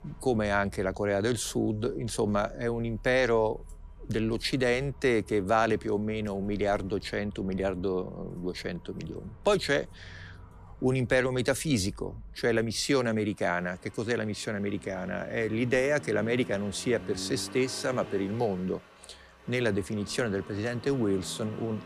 come anche la Corea del Sud, insomma è un impero dell'Occidente che vale più o meno 1 miliardo cento, un miliardo 200 milioni. Poi c'è un impero metafisico, cioè la missione americana. Che cos'è la missione americana? È l'idea che l'America non sia per se stessa, ma per il mondo. Nella definizione del presidente Wilson, un